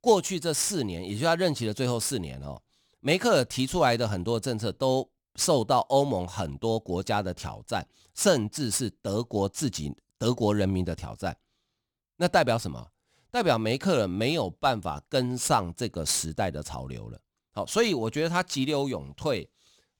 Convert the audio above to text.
过去这四年，也就是他任期的最后四年哦、喔，梅克尔提出来的很多政策都受到欧盟很多国家的挑战，甚至是德国自己德国人民的挑战。那代表什么？代表梅克尔没有办法跟上这个时代的潮流了。好，所以我觉得他急流勇退